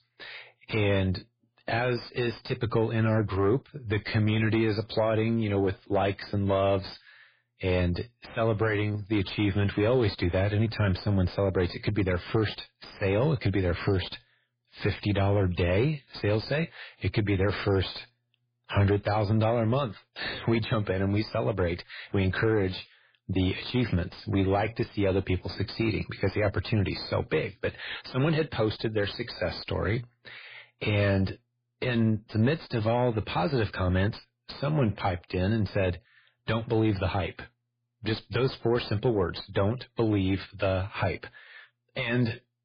And as is typical in our group the community is applauding you know with likes and loves and celebrating the achievement we always do that anytime someone celebrates it could be their first sale it could be their first $50 day sales day it could be their first $100000 month we jump in and we celebrate we encourage the achievements we like to see other people succeeding because the opportunity is so big but someone had posted their success story and in the midst of all the positive comments, someone piped in and said, Don't believe the hype. Just those four simple words don't believe the hype. And